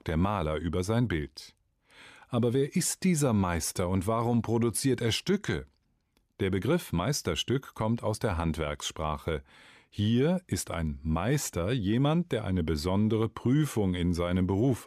der Maler über sein Bild. Aber wer ist dieser Meister und warum produziert er Stücke? Der Begriff Meisterstück kommt aus der Handwerkssprache. Hier ist ein Meister jemand, der eine besondere Prüfung in seinem Beruf